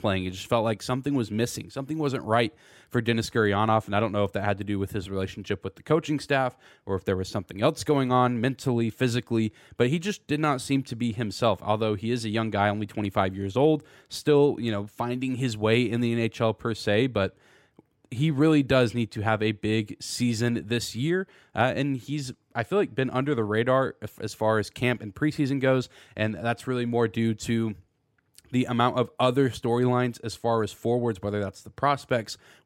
it just felt like something was missing something wasn't right for Denis Gurianov and I don't know if that had to do with his relationship with the coaching staff or if there was something else going on mentally physically but he just did not seem to be himself although he is a young guy only 25 years old still you know finding his way in the NHL per se but he really does need to have a big season this year, uh, and he's I feel like been under the radar as far as camp and preseason goes, and that's really more due to the amount of other storylines as far as forwards, whether that's the prospects,